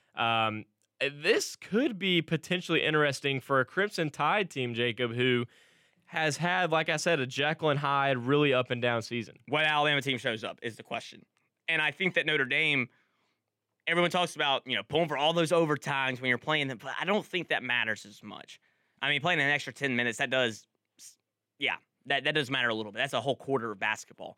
um, this could be potentially interesting for a Crimson Tide team, Jacob, who. Has had, like I said, a Jekyll and Hyde really up and down season. What Alabama team shows up is the question. And I think that Notre Dame, everyone talks about, you know, pulling for all those overtimes when you're playing them, but I don't think that matters as much. I mean, playing an extra 10 minutes, that does yeah, that, that does matter a little bit. That's a whole quarter of basketball.